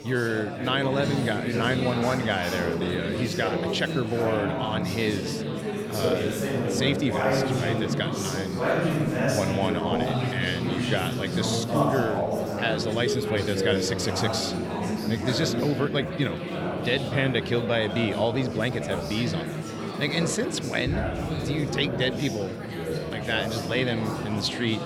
your nine eleven guy nine one one guy there, the uh, he's got a checkerboard on his uh safety vest, right? That's got nine. One on it, and you've got like this scooter has a license plate that's got a six six six. Like there's just over like you know dead panda killed by a bee. All these blankets have bees on them. Like and since when do you take dead people like that and just lay them in the street